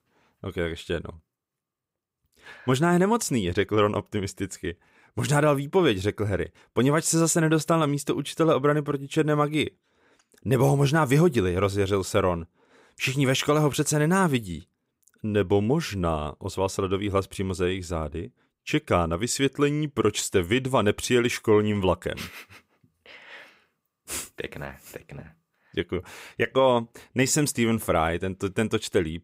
OK, tak ještě jednou. Možná je nemocný, řekl Ron optimisticky. Možná dal výpověď, řekl Harry, poněvadž se zase nedostal na místo učitele obrany proti černé magii. Nebo ho možná vyhodili, rozjeřil se Ron. Všichni ve škole ho přece nenávidí nebo možná ozval se ledový hlas přímo za jejich zády, čeká na vysvětlení, proč jste vy dva nepřijeli školním vlakem. Pěkné, pěkné. Děkuji. Jako, nejsem Stephen Fry, ten to, čte